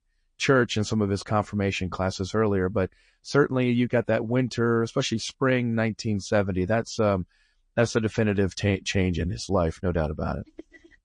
church and some of his confirmation classes earlier but certainly you got that winter especially spring 1970 that's um, that's a definitive t- change in his life no doubt about it